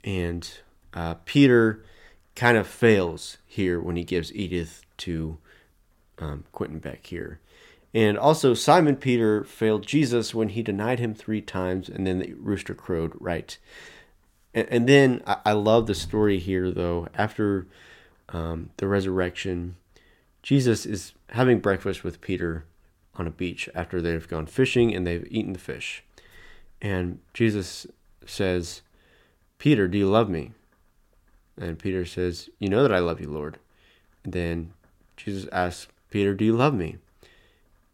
and uh, Peter kind of fails here when he gives Edith to. Um, Quentin back here and also Simon Peter failed Jesus when he denied him three times and then the rooster crowed right and, and then I, I love the story here though after um, the resurrection Jesus is having breakfast with Peter on a beach after they've gone fishing and they've eaten the fish and Jesus says Peter do you love me and Peter says you know that I love you Lord and then Jesus asks Peter, do you love me?